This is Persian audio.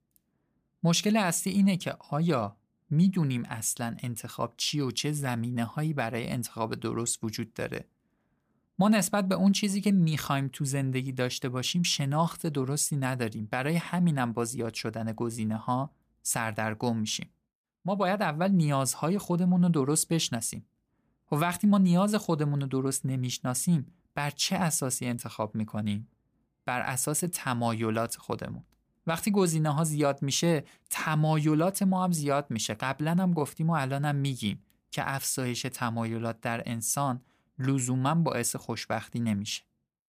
مشکل اصلی اینه که آیا میدونیم اصلا انتخاب چی و چه زمینه هایی برای انتخاب درست وجود داره. ما نسبت به اون چیزی که میخوایم تو زندگی داشته باشیم شناخت درستی نداریم برای همینم با زیاد شدن گزینه ها سردرگم میشیم. ما باید اول نیازهای خودمون رو درست بشناسیم. و وقتی ما نیاز خودمون رو درست نمیشناسیم بر چه اساسی انتخاب میکنیم؟ بر اساس تمایلات خودمون. وقتی گزینه ها زیاد میشه تمایلات ما هم زیاد میشه قبلا هم گفتیم و الان هم میگیم که افزایش تمایلات در انسان لزوما باعث خوشبختی نمیشه